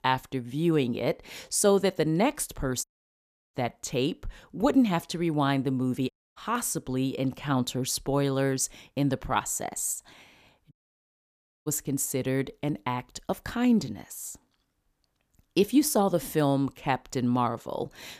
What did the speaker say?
after viewing it so that the next person that tape wouldn't have to rewind the movie possibly encounter spoilers in the process. was considered an act of kindness. If you saw the film Captain Marvel,